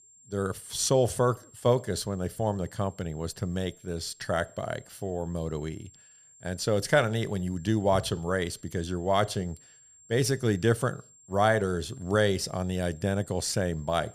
Their sole focus when they formed the company was to make this track bike for Moto E. And so it's kind of neat when you do watch them race because you're watching basically different riders race on the identical same